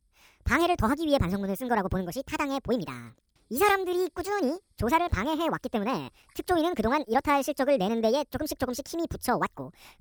방해를 더하기 위해 반성문을 쓴 거라고 보는 것이 타당해 보입니다. 이 사람들이 꾸준히 조사를 방해해 왔기 때문에, 특조위는 그동안 이렇다 할 실적을 내는 데에 조금씩 조금씩 힘이 붙여 왔고,